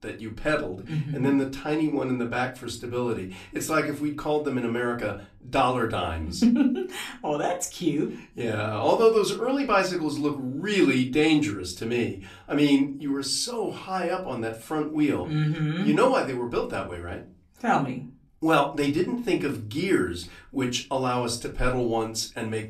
that you pedaled mm-hmm. and then the tiny one in the back for stability. It's like if we'd called them in America dollar dimes. oh, that's cute. Yeah, although those early bicycles look really dangerous to me. I mean, you were so high up on that front wheel. Mhm. You know why they were built that way, right? Tell me. Well, they didn't think of gears, which allow us to pedal once and